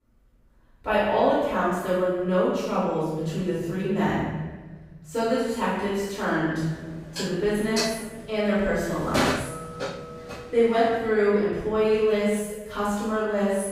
By all accounts, there were no troubles between the three men, so the detectives turned to the business and their personal lives they went through employee lists, customer lists